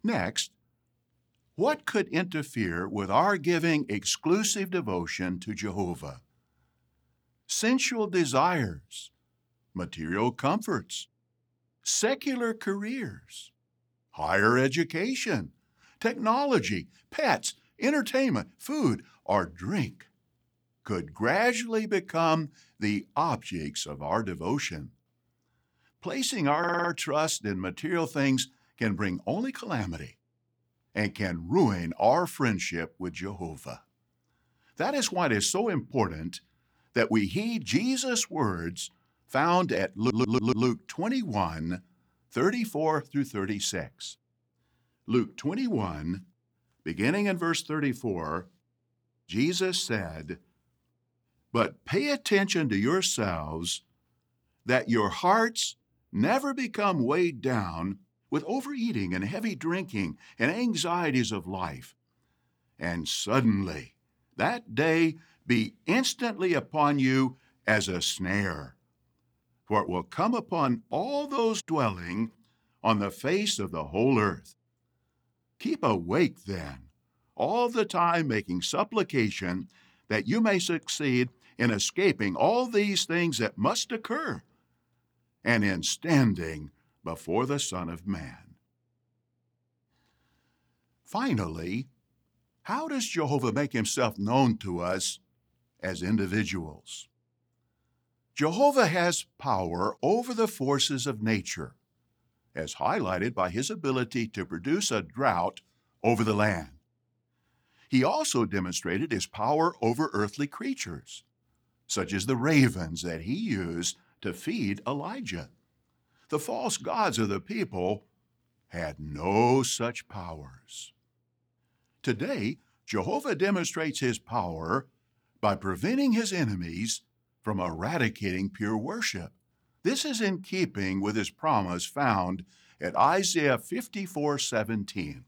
Next, what could interfere with our giving exclusive devotion to Jehovah? Sensual desires, material comforts, secular careers, higher education, technology, pets entertainment food or drink could gradually become the objects of our devotion placing our trust in material things can bring only calamity and can ruin our friendship with jehovah that is why it is so important that we heed jesus words found at luke 21 34 through 36 luke 21 Beginning in verse 34, Jesus said, But pay attention to yourselves that your hearts never become weighed down with overeating and heavy drinking and anxieties of life, and suddenly that day be instantly upon you as a snare, for it will come upon all those dwelling on the face of the whole earth. Keep awake then, all the time making supplication that you may succeed in escaping all these things that must occur and in standing before the Son of Man. Finally, how does Jehovah make himself known to us as individuals? Jehovah has power over the forces of nature. As highlighted by his ability to produce a drought over the land. He also demonstrated his power over earthly creatures, such as the ravens that he used to feed Elijah. The false gods of the people had no such powers. Today, Jehovah demonstrates his power by preventing his enemies from eradicating pure worship. This is in keeping with his promise found at Isaiah